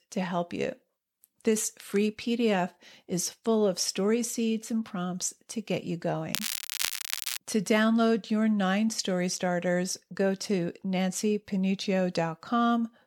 to help you. This free PDF is full of story seeds and prompts to get you going to download your nine story starters go to nancypinuccio.com